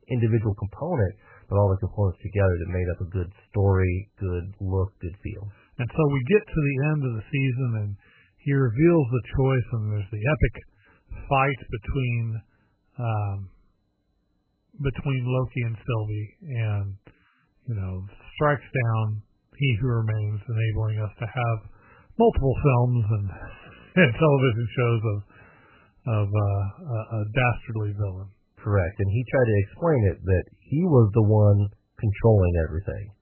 individual component, but all the components together that made up a good story, good look, good feel. And so we get to the end of the season, and he reveals the choice, and there's the epic fight between um, between Loki and Sylvie, and you know, strikes down he who remains enabling us to have multiple films and, and television shows of, of uh, a, a dastardly villain, correct? and he tried to explain it that he was the one controlling everything,